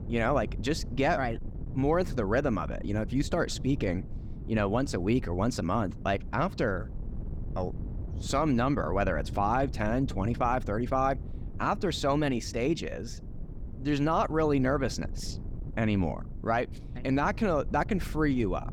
You know, like just get right more into the rhythm of it. You know, if you start speaking, you know, once a week or once a month, like after a, some number, whether it's 5, 10, 25, 35, after so many stages, there's not really nervousness anymore. Right. And that can that can free you up.